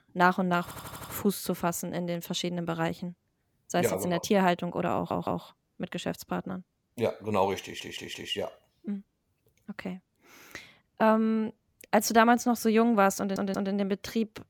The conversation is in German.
nach und nach Fuß zu fassen in den verschiedenen Bereichen? Sei es ja, jetzt in der Tierhaltung oder auch mit Geschäftspartnern? Ja, genau richtig. Ja. Okay. Ähm, als du damals noch so jung warst und in den Betrieb